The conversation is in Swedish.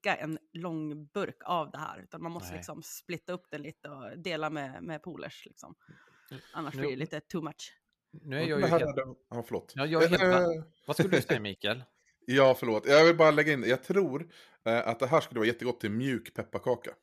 en lång burk av det här. utan Man måste Nej. liksom splitta upp den lite och dela med, med polers. Liksom. Annars blir det lite too much. Nu är jag här, ju helt... Ja, jag helt äh, vad skulle du säga, Mikael? Ja, förlåt. Jag vill bara lägga in det. Jag tror att det här skulle vara jättegott till mjuk pepparkaka.